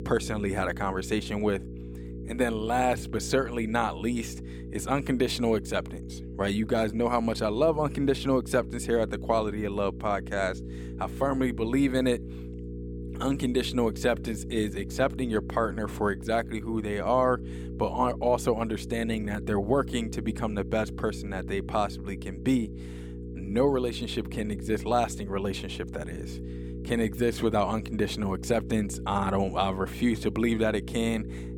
personally had a conversation with. And then, last but certainly not least, is unconditional acceptance, right? You guys know how much I love unconditional acceptance here at the Quality of Love podcast, I firmly believe in it. Unconditional acceptance is accepting your partner for exactly who they are, but also understanding that they're working to become the best person that they possibly can be. No relationship can exist. Lasting relationship that is can exist without unconditional acceptance. I don't I refuse to believe that it can.